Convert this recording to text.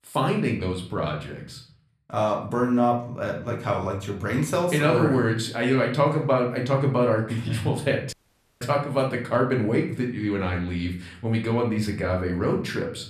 finding those projects? Uh, burn up uh, like how like your brain cells in or? other words i you know i talk about i talk about our control that too talk about the carbon wake that you and i leave when we go on these agave road trips